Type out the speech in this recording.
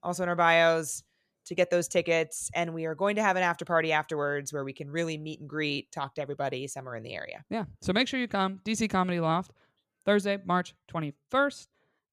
also in our bios to get those tickets and we are going to have an after party afterwards where we can really meet and greet talk to everybody somewhere in the area yeah so make sure you come dc comedy loft thursday march 21st